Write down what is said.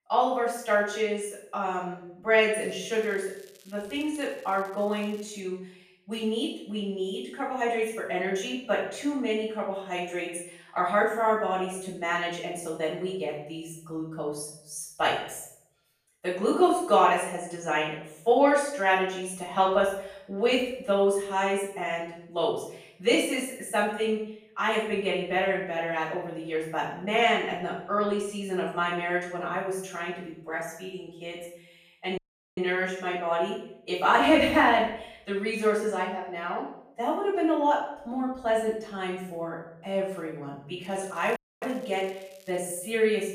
all of our starches, um, breads, and sugars, the things that are going to we need, we need carbohydrates for energy, but too many carbohydrates are hard for our bodies to manage. And so then we get these glucose spikes. The glucose goddess has designed four strategies to help us with those highs and lows. This is something I have been getting better and better at over the years. But man, in the early season of my marriage, when I was trying to be breastfeeding kids and nourish my body, if I had had the resources I have now, that would have been a lot more pleasant time for everyone because I would get the serious